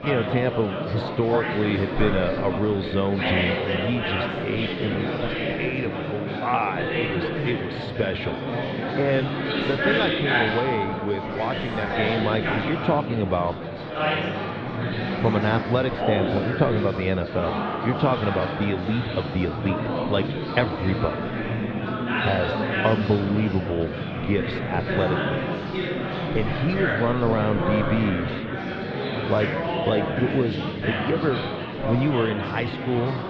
you know tampa historically had been a, a real zone team and he just ate i mean he just ate them alive it was it was special and the thing i came away with watching that game mike is you're talking about from an athletic standpoint you're talking about the nfl you're talking about the elite of the elite like everybody has unbelievable gifts athletically and he was running around DBs like like it was like you ever when you were in high school